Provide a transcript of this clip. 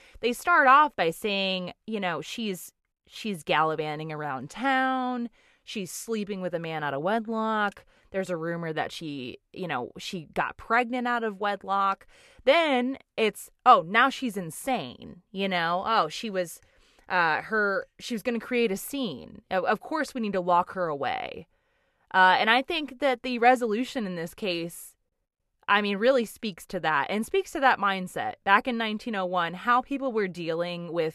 They start off by saying, you know, she's she's gallivanting around town she's sleeping with a man out of wedlock there's a rumor that she you know she got pregnant out of wedlock then it's oh now she's insane you know oh she was uh her she was going to create a scene of course we need to walk her away uh, and i think that the resolution in this case i mean really speaks to that and speaks to that mindset back in 1901 how people were dealing